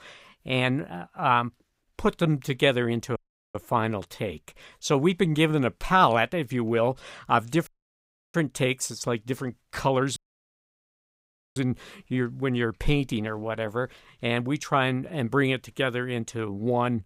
and uh, um, put them together into a final take. So we've been given a palette, if you will, of different takes. It's like different colors in your, when you're painting or whatever, and we try and, and bring it together into one